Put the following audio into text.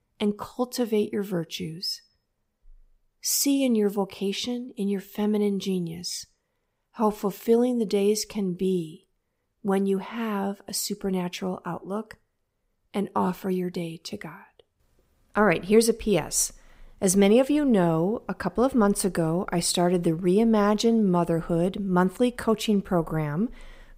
and cultivate your virtues. See in your vocation, in your feminine genius, how fulfilling the days can be when you have a supernatural outlook and offer your day to God. All right, here's a P.S. As many of you know, a couple of months ago, I started the Reimagine Motherhood monthly coaching program